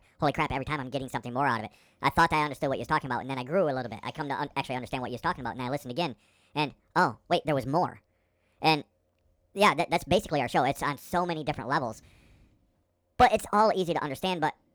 holy crap every time i'm getting something more out of it i thought that i understood what you was talking about and then i grew a little bit i come to un- actually understand what you was talking about and then i listened again and oh wait there was more and yeah that, that's basically our show it's on so many different levels but it's all easy to understand but